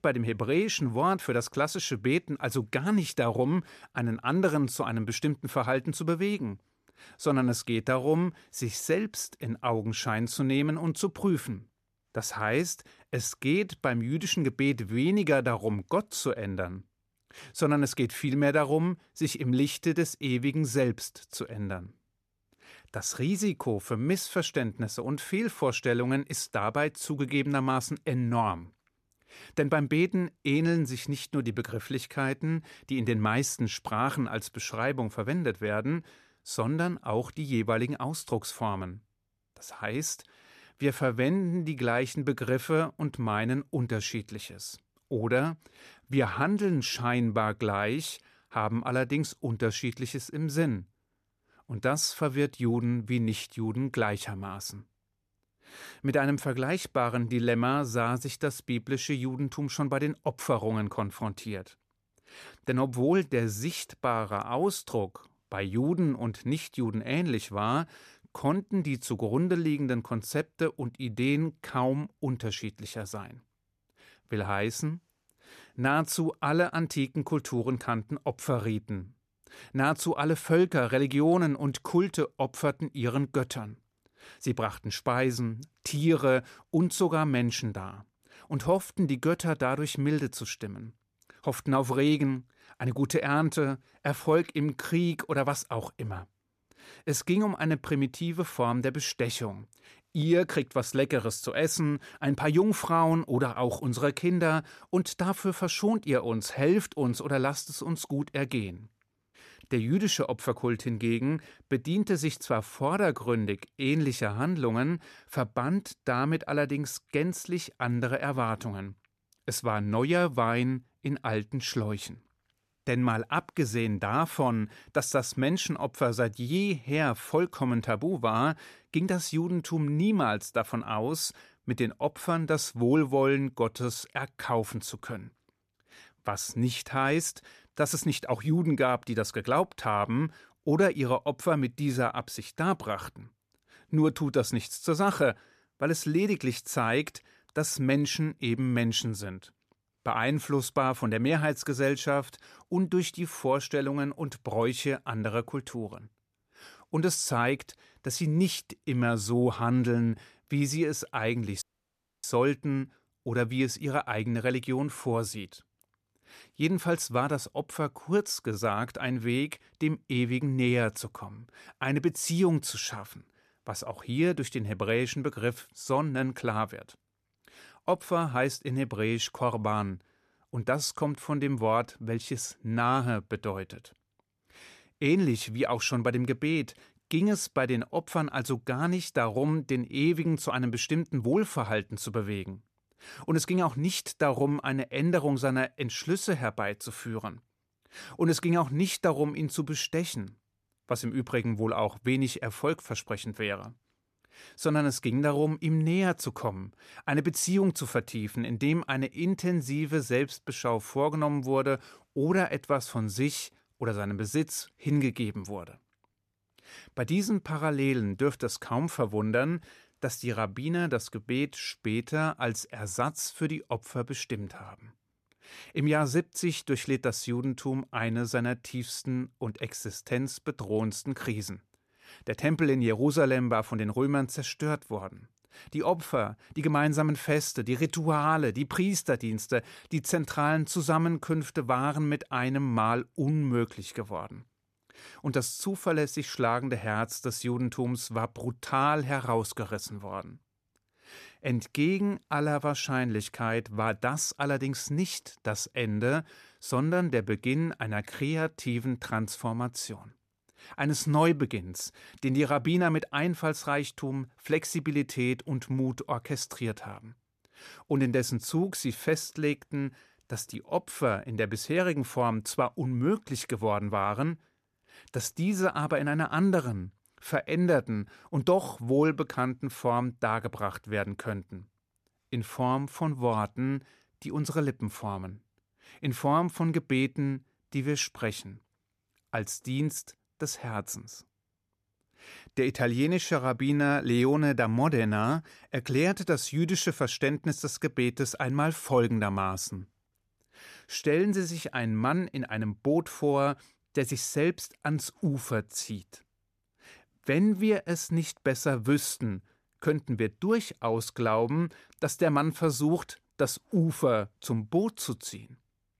bei dem hebräischen wort für das klassische beten also gar nicht darum einen anderen zu einem bestimmten verhalten zu bewegen sondern es geht darum sich selbst in augenschein zu nehmen und zu prüfen das heißt es geht beim jüdischen gebet weniger darum gott zu ändern sondern es geht vielmehr darum sich im lichte des ewigen selbst zu ändern das Risiko für Missverständnisse und Fehlvorstellungen ist dabei zugegebenermaßen enorm. Denn beim Beten ähneln sich nicht nur die Begrifflichkeiten, die in den meisten Sprachen als Beschreibung verwendet werden, sondern auch die jeweiligen Ausdrucksformen. Das heißt, wir verwenden die gleichen Begriffe und meinen unterschiedliches, oder wir handeln scheinbar gleich, haben allerdings unterschiedliches im Sinn. Und das verwirrt Juden wie Nichtjuden gleichermaßen. Mit einem vergleichbaren Dilemma sah sich das biblische Judentum schon bei den Opferungen konfrontiert. Denn obwohl der sichtbare Ausdruck bei Juden und Nichtjuden ähnlich war, konnten die zugrunde liegenden Konzepte und Ideen kaum unterschiedlicher sein. Will heißen, nahezu alle antiken Kulturen kannten Opferriten nahezu alle Völker, Religionen und Kulte opferten ihren Göttern. Sie brachten Speisen, Tiere und sogar Menschen dar, und hofften, die Götter dadurch milde zu stimmen, hofften auf Regen, eine gute Ernte, Erfolg im Krieg oder was auch immer. Es ging um eine primitive Form der Bestechung. Ihr kriegt was Leckeres zu essen, ein paar Jungfrauen oder auch unsere Kinder, und dafür verschont ihr uns, helft uns oder lasst es uns gut ergehen. Der jüdische Opferkult hingegen bediente sich zwar vordergründig ähnlicher Handlungen, verband damit allerdings gänzlich andere Erwartungen es war neuer Wein in alten Schläuchen. Denn mal abgesehen davon, dass das Menschenopfer seit jeher vollkommen tabu war, ging das Judentum niemals davon aus, mit den Opfern das Wohlwollen Gottes erkaufen zu können. Was nicht heißt, dass es nicht auch Juden gab, die das geglaubt haben oder ihre Opfer mit dieser Absicht darbrachten. Nur tut das nichts zur Sache, weil es lediglich zeigt, dass Menschen eben Menschen sind, beeinflussbar von der Mehrheitsgesellschaft und durch die Vorstellungen und Bräuche anderer Kulturen. Und es zeigt, dass sie nicht immer so handeln, wie sie es eigentlich sollten oder wie es ihre eigene Religion vorsieht. Jedenfalls war das Opfer kurz gesagt ein Weg, dem Ewigen näher zu kommen, eine Beziehung zu schaffen, was auch hier durch den hebräischen Begriff Sonnenklar wird. Opfer heißt in hebräisch Korban, und das kommt von dem Wort, welches nahe bedeutet. Ähnlich wie auch schon bei dem Gebet ging es bei den Opfern also gar nicht darum, den Ewigen zu einem bestimmten Wohlverhalten zu bewegen und es ging auch nicht darum eine änderung seiner entschlüsse herbeizuführen und es ging auch nicht darum ihn zu bestechen was im übrigen wohl auch wenig erfolg versprechend wäre sondern es ging darum ihm näher zu kommen eine beziehung zu vertiefen indem eine intensive selbstbeschau vorgenommen wurde oder etwas von sich oder seinem besitz hingegeben wurde bei diesen parallelen dürfte es kaum verwundern dass die Rabbiner das Gebet später als Ersatz für die Opfer bestimmt haben. Im Jahr 70 durchlädt das Judentum eine seiner tiefsten und existenzbedrohendsten Krisen. Der Tempel in Jerusalem war von den Römern zerstört worden. Die Opfer, die gemeinsamen Feste, die Rituale, die Priesterdienste, die zentralen Zusammenkünfte waren mit einem Mal unmöglich geworden und das zuverlässig schlagende Herz des Judentums war brutal herausgerissen worden. Entgegen aller Wahrscheinlichkeit war das allerdings nicht das Ende, sondern der Beginn einer kreativen Transformation, eines Neubeginns, den die Rabbiner mit Einfallsreichtum, Flexibilität und Mut orchestriert haben, und in dessen Zug sie festlegten, dass die Opfer in der bisherigen Form zwar unmöglich geworden waren, dass diese aber in einer anderen, veränderten und doch wohlbekannten Form dargebracht werden könnten in Form von Worten, die unsere Lippen formen, in Form von Gebeten, die wir sprechen, als Dienst des Herzens. Der italienische Rabbiner Leone da Modena erklärte das jüdische Verständnis des Gebetes einmal folgendermaßen Stellen Sie sich einen Mann in einem Boot vor, der sich selbst ans Ufer zieht. Wenn wir es nicht besser wüssten, könnten wir durchaus glauben, dass der Mann versucht, das Ufer zum Boot zu ziehen.